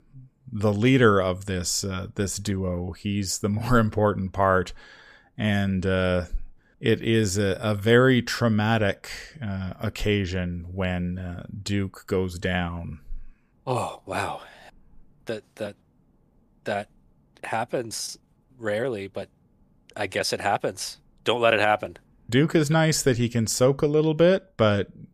the leader of this uh, this duo. He's the more important part, and uh, it is a, a very traumatic uh, occasion when uh, Duke goes down. Oh wow, that that. That happens rarely, but I guess it happens. Don't let it happen. Duke is nice that he can soak a little bit, but